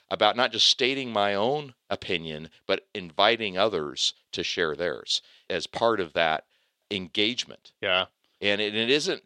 about not just stating my own opinion, but inviting others to share theirs as part of that engagement. Yeah. And it, it